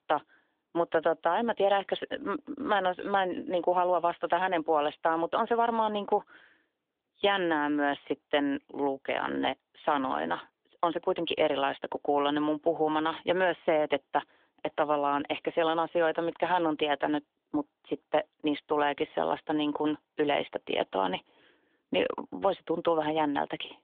mutta tota, en mä tiedä ehkä, se, mä en, os, mä en niin kuin halua vastata hänen puolestaan, mutta on se varmaan niin kuin jännää myös sitten lukea ne sanoina. On se kuitenkin erilaista kuin kuulla ne mun puhumana. Ja myös se, että, että, että tavallaan ehkä siellä on asioita, mitkä hän on tietänyt mutta sitten niistä tuleekin sellaista niin yleistä tietoa, niin, niin voisi voi se tuntua vähän jännältäkin.